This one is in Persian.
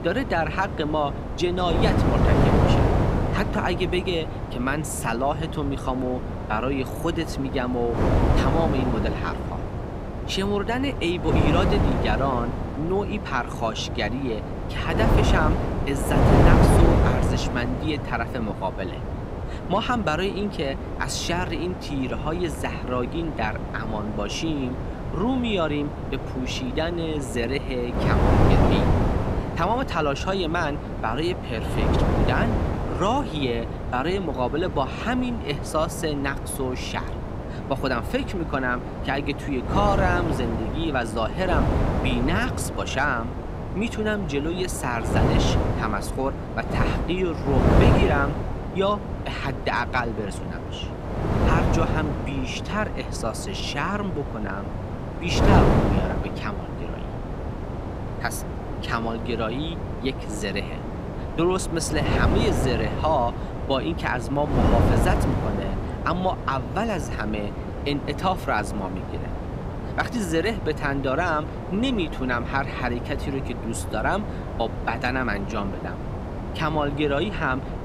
داره در حق ما جنایت مرتکب میشه حتی اگه بگه که من صلاح تو میخوام و برای خودت میگم و تمام این مدل حرفها شمردن عیب و ایراد دیگران نوعی پرخاشگریه که هدفش هم عزت نفس و ارزشمندی طرف مقابله ما هم برای اینکه از شر این تیرهای زهراگین در امان باشیم رو میاریم به پوشیدن زره کمالگرایی تمام تلاش های من برای پرفکت بودن راهیه برای مقابله با همین احساس نقص و شر با خودم فکر میکنم که اگه توی کارم، زندگی و ظاهرم بینقص باشم میتونم جلوی سرزنش، تمسخر و تحقیر رو بگیرم یا به حد اقل برسونمش هر جا هم بیشتر احساس شرم بکنم بیشتر رو میارم به کمالگرایی پس کمالگرایی یک زرهه درست مثل همه زره ها با اینکه از ما محافظت میکنه اما اول از همه انعطاف رو از ما میگیره وقتی زره به تن دارم نمیتونم هر حرکتی رو که دوست دارم با بدنم انجام بدم کمالگرایی هم